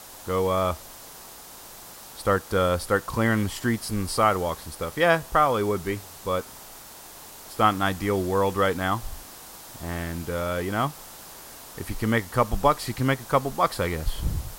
go, uh, start, uh, start clearing the streets and the sidewalks and stuff. Yeah, probably would be, but it's not an ideal world right now. And uh, you know, if you can make a couple bucks, you can make a couple bucks. I guess